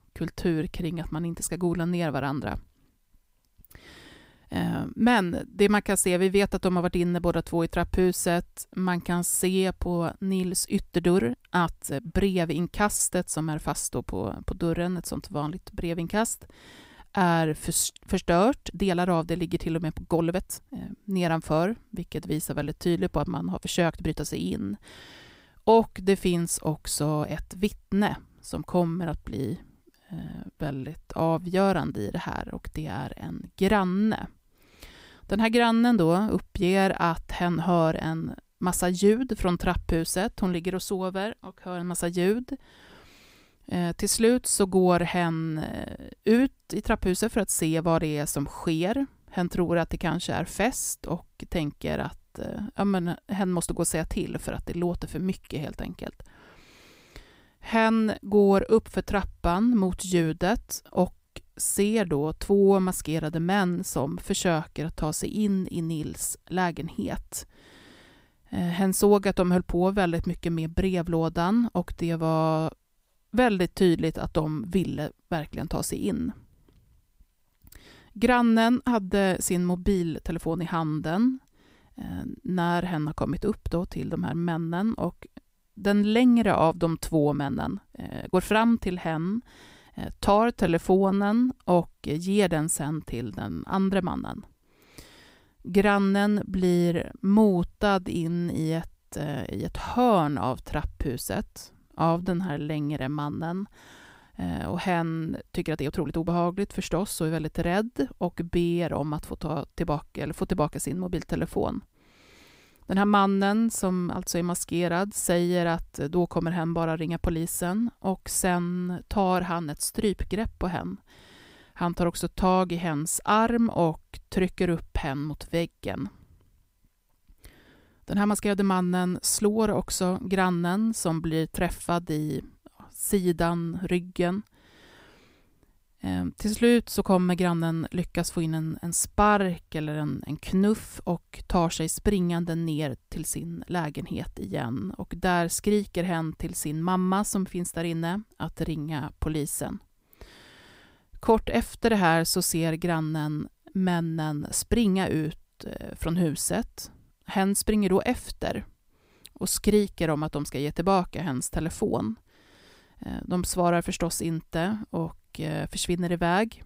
kultur kring att man inte ska gola ner varandra. Men det man kan se, vi vet att de har varit inne båda två i trapphuset, man kan se på Nils ytterdörr att brevinkastet som är fast då på, på dörren, ett sånt vanligt brevinkast, är förstört. Delar av det ligger till och med på golvet nedanför, vilket visar väldigt tydligt på att man har försökt bryta sig in. Och det finns också ett vittne som kommer att bli väldigt avgörande i det här och det är en granne. Den här grannen då uppger att hen hör en massa ljud från trapphuset. Hon ligger och sover och hör en massa ljud. Till slut så går hen ut i trapphuset för att se vad det är som sker. Hen tror att det kanske är fest och tänker att ja, men Hen måste gå och säga till för att det låter för mycket helt enkelt. Hen går upp för trappan mot ljudet och ser då två maskerade män som försöker ta sig in i Nils lägenhet. Hen såg att de höll på väldigt mycket med brevlådan och det var väldigt tydligt att de ville verkligen ta sig in. Grannen hade sin mobiltelefon i handen när hen har kommit upp då till de här männen och den längre av de två männen går fram till hen, tar telefonen och ger den sen till den andra mannen. Grannen blir motad in i ett, i ett hörn av trapphuset av den här längre mannen och hen tycker att det är otroligt obehagligt förstås och är väldigt rädd och ber om att få, ta tillbaka, eller få tillbaka sin mobiltelefon. Den här mannen, som alltså är maskerad, säger att då kommer hen bara ringa polisen och sen tar han ett strypgrepp på hen. Han tar också tag i hennes arm och trycker upp henne mot väggen. Den här maskerade mannen slår också grannen som blir träffad i sidan, ryggen. Eh, till slut så kommer grannen lyckas få in en, en spark eller en, en knuff och tar sig springande ner till sin lägenhet igen. Och där skriker hen till sin mamma som finns där inne att ringa polisen. Kort efter det här så ser grannen männen springa ut från huset. Hen springer då efter och skriker om att de ska ge tillbaka hennes telefon. De svarar förstås inte och försvinner iväg.